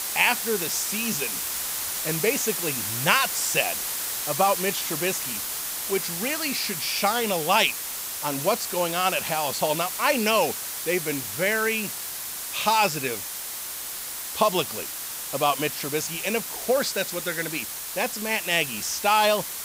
after the season and basically not said about Mitch Trubisky, which really should shine a light on what's going on at Halas Hall. Now, I know they've been very positive publicly about Mitch Trubisky, and of course that's what they're going to be. That's Matt Nagy's style.